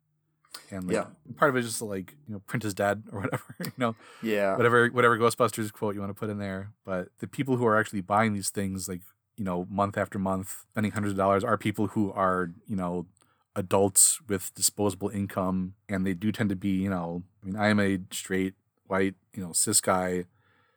and like, yeah. part of it is just like, you know, print is dead or whatever, you know. Yeah. Whatever whatever Ghostbusters quote you want to put in there. But the people who are actually buying these things like, you know, month after month, spending hundreds of dollars, are people who are, you know, adults with disposable income and they do tend to be, you know, I mean, I am a straight white, you know, cis guy.